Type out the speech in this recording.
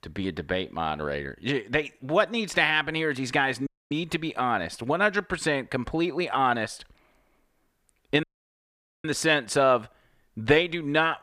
to be a debate moderator. they what needs to happen here is these guys need to be honest 100% completely honest in the sense of they do not